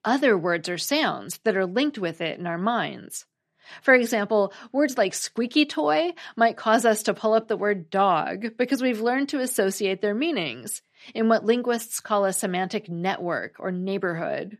other words or sounds that are linked with it in our minds. For example, words like squeaky toy might cause us to pull up the word dog because we've learned to associate their meanings in what linguists call a semantic network or neighborhood.